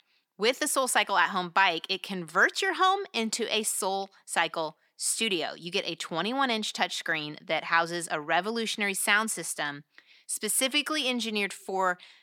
With the Soul Cycle at home bike, it converts your home into a Soul Cycle studio. You get a 21-inch touchscreen that houses a revolutionary sound system specifically engineered for